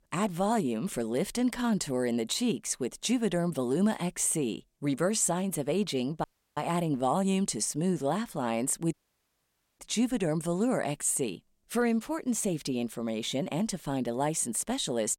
Add volume for lift and contour in the cheeks with Juvederm Voluma XC. Reverse signs of aging by adding volume to smooth laugh lines with Juvederm Volure XC. For important safety information and to find a licensed specialist,